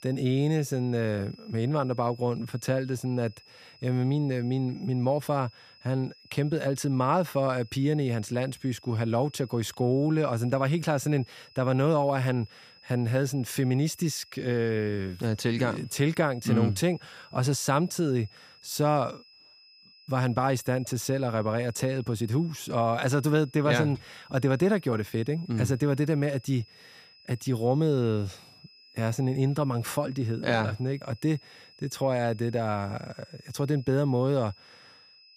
den ene sådan, øh, med indvandrerbaggrund fortalte sådan, at øh, min, min, min morfar han kæmpede altid meget for, at pigerne i hans landsby skulle have lov til at gå i skole. Og sådan. Der var helt klart sådan, en, der var noget over, at han, han havde en feministisk øh, ja, tilgang. Øh, tilgang til mm. nogle ting. Og så samtidig så var han bare i stand til selv at reparere taget på sit hus. Og, altså, du ved, det var ja. sådan, og det var det, der gjorde det fedt. Ikke? Mm. Altså, det var det der med, at de, at de rummede ja, sådan en indre mangfoldighed. Ja. Og, sådan, ikke? og, det, det tror jeg, det, der, jeg tror, det er en bedre måde at,